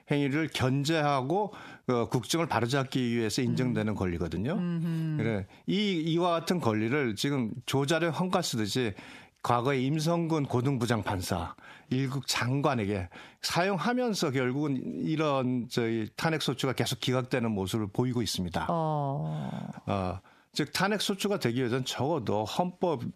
행위를 견제하고 그 국정을 바로잡기 위해서 인정되는 음. 권리거든요. 그래, 이, 이와 같은 권리를 지금 조자료 헌가스듯이 과거에 임성근 고등부장판사 일국 장관에게 사용하면서 결국은 이런 탄핵소추가 계속 기각되는 모습을 보이고 있습니다. 어. 어, 즉, 탄핵소추가 되기 위해서 적어도 헌법